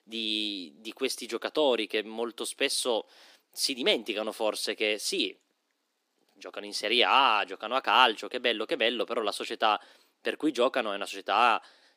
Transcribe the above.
Di, di questi giocatori che molto spesso si dimenticano forse che sì giocano in Serie A giocano a calcio che bello che bello però la società per cui giocano è una società